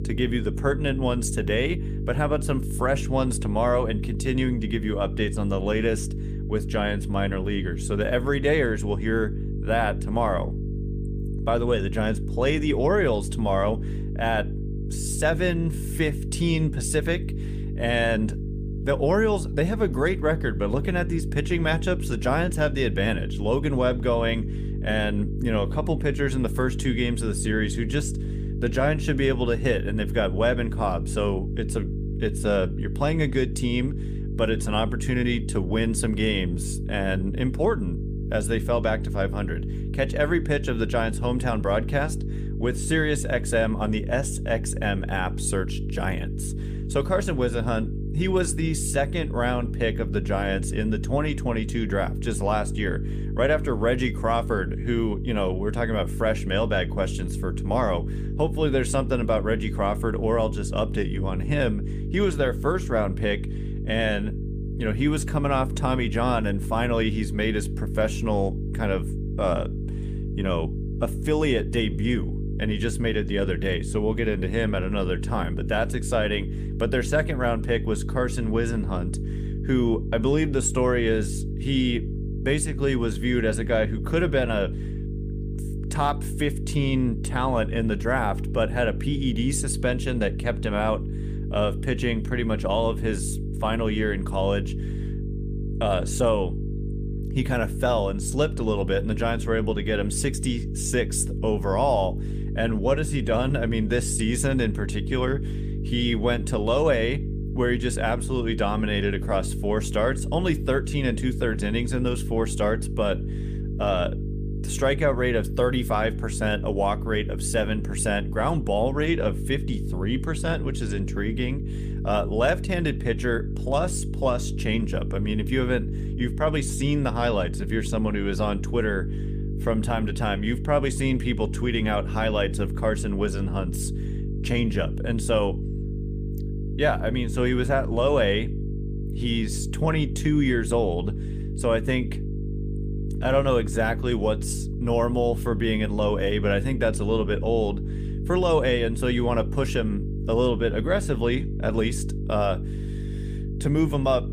to give you the pertinent ones today but how about some fresh ones tomorrow and continuing to give you updates on the latest with giants minor leaguers so the everydayers will hear that tomorrow by the way the giants play the orioles tomorrow at 7.15 pacific and the orioles they have a great record but looking at these pitching matchups the giants have the advantage logan webb going and you know a couple pitchers in the first two games of the series who just the giants should be able to hit and they've got webb and cobb so it's a it's a you're playing a good team but it's an opportunity to win some games and important as they fell back to 500 catch every pitch of the giants hometown broadcast with siriusxm on the sxm app search giants so carson wizahunt he was the second round pick of the Giants in the 2022 draft, just last year, right after Reggie Crawford, who, you know, we're talking about fresh mailbag questions for tomorrow. Hopefully there's something about Reggie Crawford, or I'll just update you on him. He was their first round pick and, you know, he was coming off Tommy John and finally he's made his professional kind of, uh, you know, affiliate debut. And he just made it the other day. So we'll get into him at another time, but that's exciting. But their second round pick was Carson Wisenhunt, who I believe the story is he basically was viewed as a guy who could have been a top 15 talent in the draft, but had a PED suspension that kept him out of pitching pretty much all of his final year in college. Uh, so he kind of fell and slipped a little bit, and the Giants were able to get him 66th overall. And what has he done? I mean, this season in particular, he went to low A where he just absolutely dominated across four starts, only 13 and two thirds innings in those four starts, but uh, the strikeout rate of 35%, a walk rate of 7%, ground ball rate of 53%, which is intriguing. Uh, Left handed pitcher, plus plus changeup. I mean, if you haven't, you've probably seen the highlights. If you're someone who is on Twitter, from time to time you've probably seen people tweeting out highlights of Carson Wizenhunt's change up. And so yeah, I mean so he was at low A. He's 22 years old. So I think I don't know exactly what's normal for being in low A, but I think that's a little bit old for low A and so you want to push him a little bit aggressively at least uh to move him up